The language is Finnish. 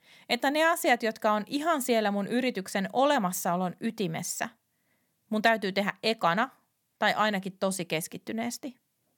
että ne asiat, jotka on ihan siellä mun yrityksen olemassaolon ytimessä, mun täytyy tehdä ekana tai ainakin tosi keskittyneesti.